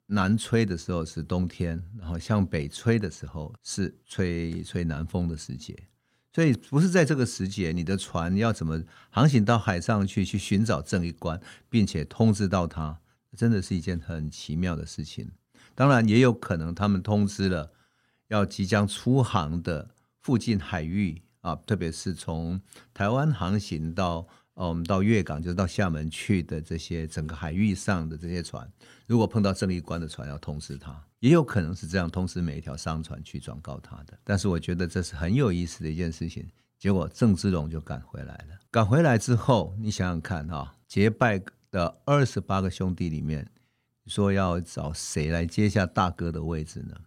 南吹的时候是冬天，然后向北吹的时候是吹吹南风的时节，所以不是在这个时节，你的船要怎么航行到海上去去寻找正义观，并且通知到它，真的是一件很奇妙的事情。当然，也有可能他们通知了要即将出航的附近海域啊，特别是从台湾航行到。哦，我们到粤港，就是到厦门去的这些整个海域上的这些船，如果碰到郑义关的船，要通知他，也有可能是这样通知每一条商船去转告他的。但是我觉得这是很有意思的一件事情。结果郑芝龙就赶回来了。赶回来之后，你想想看啊、哦，结拜的二十八个兄弟里面。说要找谁来接下大哥的位置呢